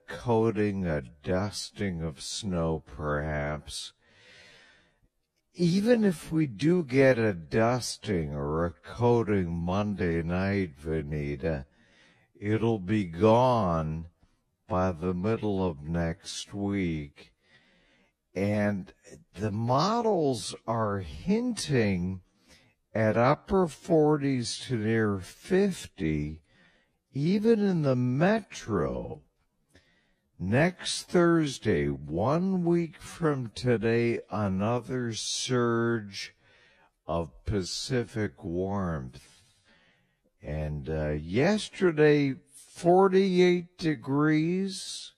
coating, a dusting of snow, perhaps. Even if we do get a dusting or a coating Monday night, Vanita, it'll be gone by the middle of next week. And the models are hinting at upper 40s to near 50, even in the metro. Next Thursday, one week from today, another surge of Pacific warmth. And uh, yesterday, 48 degrees.